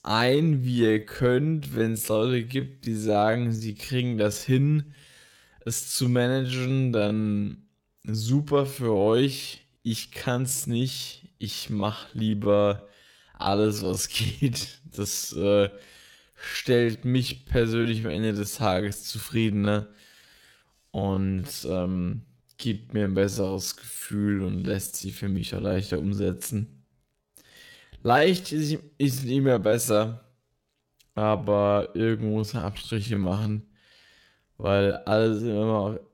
ein, wie ihr könnt. Wenn es Leute gibt, die sagen, sie kriegen das hin, es zu managen, dann super für euch. Ich kann es nicht. Ich mache lieber alles, was geht. Das äh, stellt mich persönlich am Ende des Tages zufriedener und ähm, gibt mir ein besseres Gefühl und lässt sie für mich auch leichter umsetzen. Leicht ist nicht immer besser, aber irgendwo muss man Abstriche machen, weil alles immer